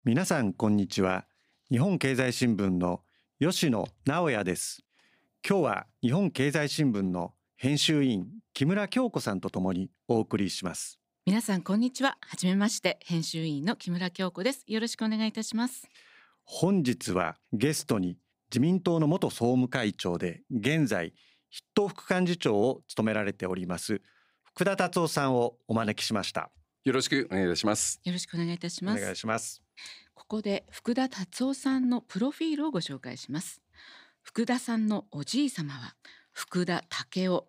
皆さん、こんにちは。日本経済新聞の吉野直也です今日は日本経済新聞の編集員木村京子さんとともにお送りします皆さんこんにちははじめまして編集委員の木村京子ですよろしくお願いいたします本日はゲストに自民党の元総務会長で現在筆頭副幹事長を務められております福田達夫さんをお招きしましたよろしくお願いしますよろしくお願いいたします,お願いしますここで福田達夫さんのプロフィールをご紹介します福田さんのおじいさまは福田武夫